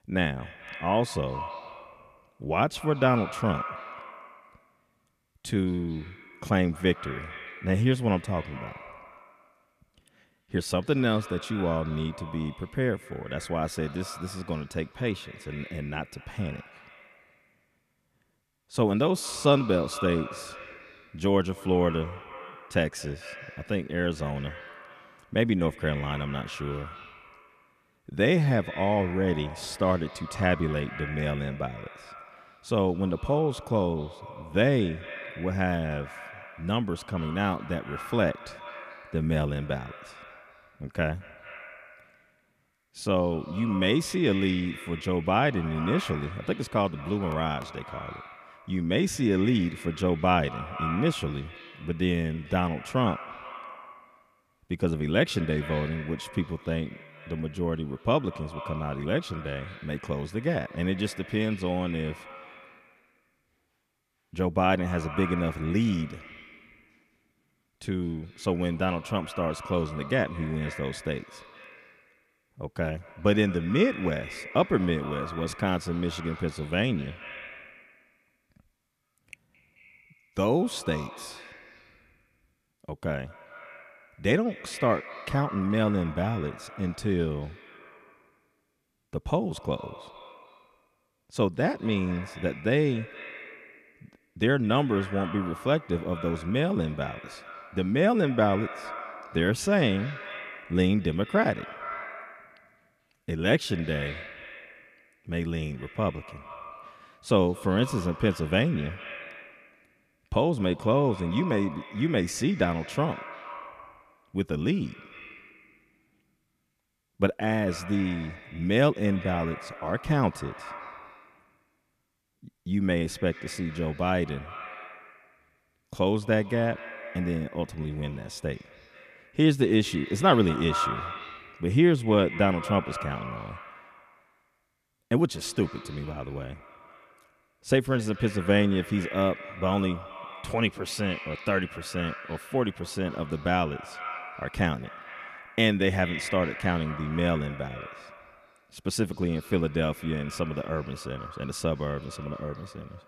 Now, also, watch for Donald Trump to claim victory. Now, here's what I'm talking about. Here's something else that you all need to be prepared for. That's why I said this this is gonna take patience and, and not to panic. So in those Sunbelt states Georgia, Florida, Texas, I think Arizona. Maybe North Carolina, I'm not sure. They have already started to tabulate the mail in ballots. So when the polls close, they will have numbers coming out that reflect the mail in ballots. Okay. So you may see a lead for Joe Biden initially. I think it's called the Blue Mirage, they call it. You may see a lead for Joe Biden initially, but then Donald Trump. Because of election day voting, which people think the majority Republicans will come out election day, may close the gap. And it just depends on if Joe Biden has a big enough lead to. So when Donald Trump starts closing the gap, he wins those states. Okay. But in the Midwest, upper Midwest, Wisconsin, Michigan, Pennsylvania, those states, okay. They don't start counting mail in ballots until the polls close. So that means that they, their numbers won't be reflective of those mail in ballots. The mail in ballots, they're saying, lean Democratic. Election day may lean Republican. So, for instance, in Pennsylvania, polls may close and you may, you may see Donald Trump. With a lead. But as the mail in ballots are counted, you may expect to see Joe Biden close that gap and then ultimately win that state. Here's the issue it's not really an issue, but here's what Donald Trump is counting on, and which is stupid to me, by the way. Say, for instance, in Pennsylvania, if he's up by only 20%, or 30%, or 40% of the ballots are counted and they haven't started counting the mail-in ballots specifically in philadelphia and some of the urban centers and the suburbs and some of the urban centers